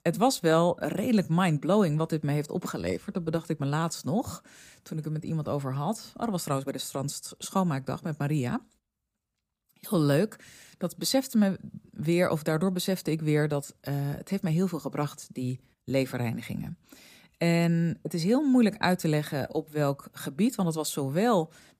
het was wel redelijk mind-blowing wat dit me heeft opgeleverd. Dat bedacht ik me laatst nog. Toen ik het met iemand over had. Oh, dat was trouwens bij de strand schoonmaakdag met Maria. Heel leuk. Dat besefte me weer. Of daardoor besefte ik weer dat uh, het heeft mij heel veel gebracht, die leverreinigingen. En het is heel moeilijk uit te leggen op welk gebied. Want het was zowel